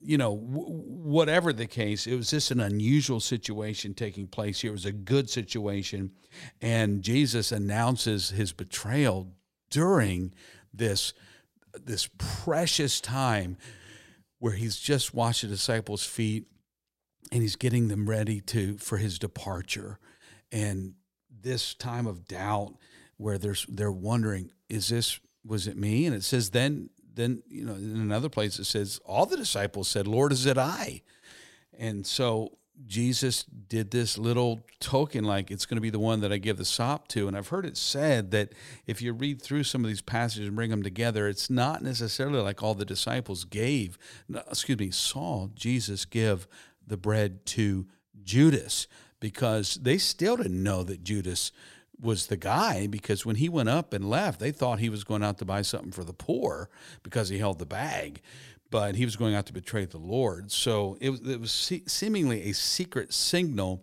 you know, w- whatever the case, it was just an unusual situation taking place here. It was a good situation, and Jesus announces his betrayal during this this precious time where he's just washed the disciples feet and he's getting them ready to for his departure and this time of doubt where there's they're wondering is this was it me and it says then then you know in another place it says all the disciples said lord is it i and so Jesus did this little token, like it's going to be the one that I give the sop to. And I've heard it said that if you read through some of these passages and bring them together, it's not necessarily like all the disciples gave, excuse me, saw Jesus give the bread to Judas because they still didn't know that Judas was the guy because when he went up and left, they thought he was going out to buy something for the poor because he held the bag. But he was going out to betray the Lord. So it was, it was seemingly a secret signal,